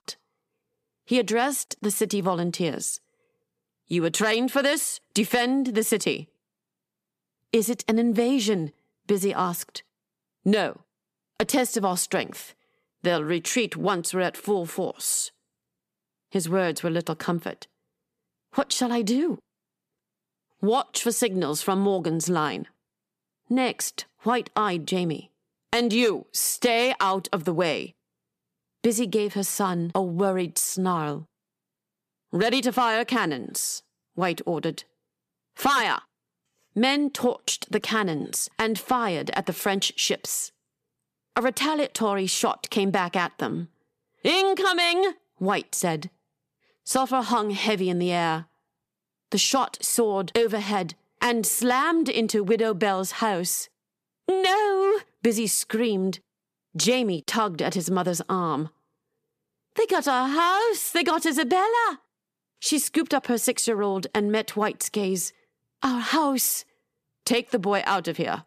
He addressed the city volunteers. You were trained for this. Defend the city. Is it an invasion? Busy asked. No. A test of our strength. They'll retreat once we're at full force. His words were little comfort. What shall I do? Watch for signals from Morgan's line. Next, white eyed Jamie. And you, stay out of the way. Busy gave her son a worried snarl. Ready to fire cannons, White ordered. Fire! Men torched the cannons and fired at the French ships. A retaliatory shot came back at them. Incoming! White said. Sulphur hung heavy in the air. The shot soared overhead and slammed into Widow Bell's house. No! Busy screamed. Jamie tugged at his mother's arm. They got our house! They got Isabella! She scooped up her 6-year-old and met White's gaze. "Our house. Take the boy out of here.